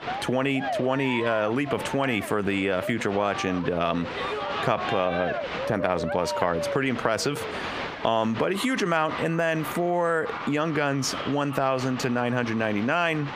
20, 20, uh leap of 20 for the uh, future watch and, um, cup, uh, 10,000 plus cards. Pretty impressive. Um, but a huge amount. And then for young guns, 1,000 to